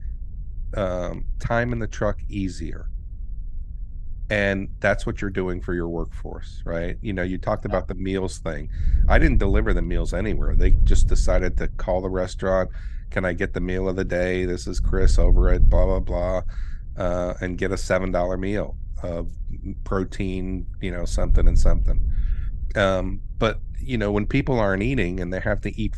um time in the truck easier. And that's what you're doing for your workforce, right? You know, you talked about the meals thing. I didn't deliver the meals anywhere. They just decided to call the restaurant, can I get the meal of the day? This is Chris over at blah blah blah. Uh, and get a seven dollar meal of protein, you know, something and something. Um, but you know, when people aren't eating and they have to eat